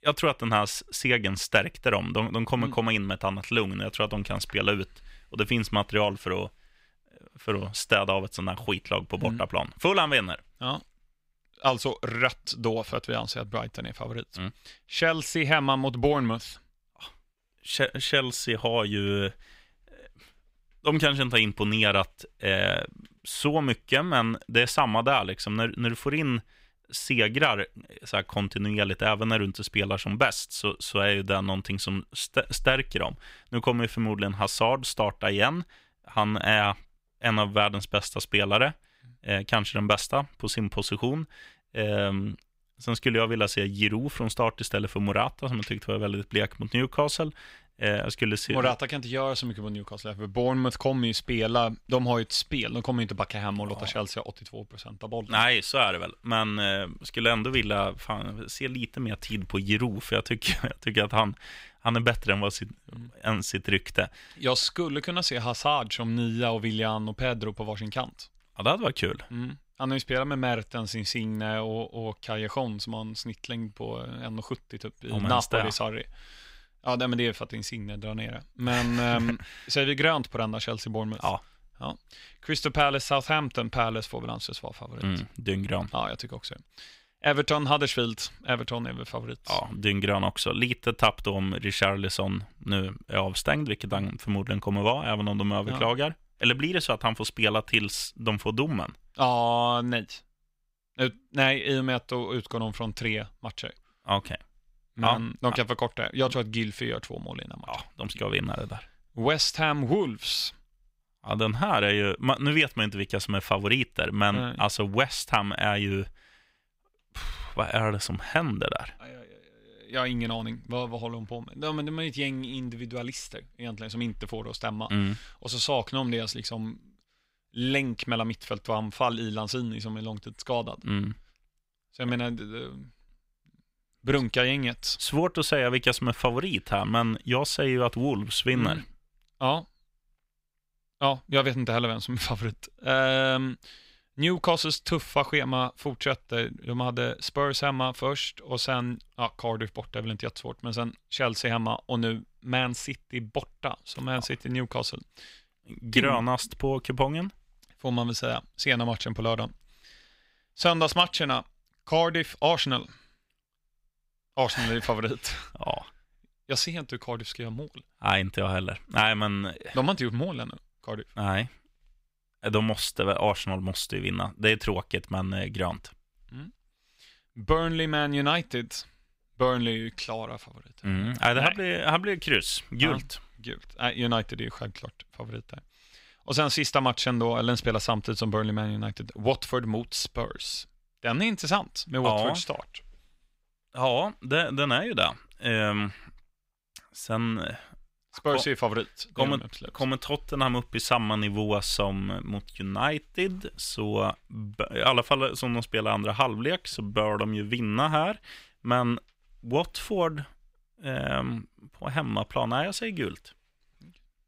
jag tror att den här segern stärkte dem. De, de kommer mm. komma in med ett annat lugn. Jag tror att de kan spela ut. Och det finns material för att, för att städa av ett sånt här skitlag på bortaplan. Mm. Fulham vinner. Ja. Alltså rött då, för att vi anser att Brighton är favorit. Mm. Chelsea hemma mot Bournemouth? Chelsea har ju... De kanske inte har imponerat eh, så mycket, men det är samma där. Liksom. När, när du får in segrar så här kontinuerligt, även när du inte spelar som bäst, så, så är ju det någonting som st- stärker dem. Nu kommer ju förmodligen Hazard starta igen. Han är en av världens bästa spelare, eh, kanske den bästa på sin position. Eh, sen skulle jag vilja se giro från start istället för Morata, som jag tyckte var väldigt blek mot Newcastle. Jag skulle se... Morata kan inte göra så mycket på Newcastle. Bournemouth kommer ju spela. De har ju ett spel. De kommer ju inte backa hem och låta ja. Chelsea ha 82% av bollen. Nej, så är det väl. Men jag eh, skulle ändå vilja fan, se lite mer tid på Giroud För jag tycker tyck att han, han är bättre än, vad sitt, mm. än sitt rykte. Jag skulle kunna se Hazard som nia och Villan och Pedro på varsin kant. Ja, det hade varit kul. Cool. Mm. Han har ju spelat med Mertens Insigne och, och Kajerhon som har en snittlängd på 1,70 typ i ja, Napoli, Ja, men det är för att din drar ner det. Är nere. Men äm, så är vi grönt på den där Chelsea Bournemouth? Ja. ja. Crystal Palace Southampton Palace får väl anses vara favorit. Mm, dyngrön. Ja, jag tycker också Everton Huddersfield. Everton är väl favorit. Ja, dyngrön också. Lite tapp då om Richarlison nu är avstängd, vilket han förmodligen kommer att vara, även om de överklagar. Ja. Eller blir det så att han får spela tills de får domen? Ja, nej. Nej, i och med att då utgår de från tre matcher. Okej. Okay. Men ja, de kan få korta. Ja. Jag tror att Gilfrey gör två mål i den här, Ja, de ska vinna det där. West Ham Wolves. Ja, den här är ju... Nu vet man ju inte vilka som är favoriter, men Nej. alltså West Ham är ju... Pff, vad är det som händer där? Jag, jag, jag har ingen aning. Vad, vad håller hon på med? Ja, de är ju ett gäng individualister egentligen, som inte får det att stämma. Mm. Och så saknar de deras liksom länk mellan mittfält och anfall i Lanzini, som är långt skadad mm. Så jag ja. menar... Det, det, Brunkagänget. Svårt att säga vilka som är favorit här, men jag säger ju att Wolves vinner. Mm. Ja. ja, jag vet inte heller vem som är favorit. Eh, Newcastles tuffa schema fortsätter. De hade Spurs hemma först och sen, ja Cardiff borta är väl inte jättesvårt, men sen Chelsea hemma och nu Man City borta. Så Man ja. City Newcastle. Grönast på kupongen, får man väl säga. Sena matchen på lördagen. Söndagsmatcherna, Cardiff-Arsenal. Arsenal är ju favorit. Ja. Jag ser inte hur Cardiff ska göra mål. Nej, inte jag heller. Nej, men... De har inte gjort mål ännu, Cardiff. Nej. De måste, Arsenal måste ju vinna. Det är tråkigt, men grönt. Mm. Burnley Man United. Burnley är ju klara favoriter. Mm. Nej, det här Nej. blir, blir kryss. Gult. Ja, gult. Nej, United är ju självklart favoriter. Och sen sista matchen, då eller den spelar samtidigt som Burnley Man United. Watford mot Spurs. Den är intressant, med Watfords ja. start. Ja, det, den är ju det. Um, sen... Spurs är, kom, är favorit. Kommer ja, kom Tottenham upp i samma nivå som mot United, så, i alla fall som de spelar andra halvlek, så bör de ju vinna här. Men Watford um, på hemmaplan, är jag säger gult.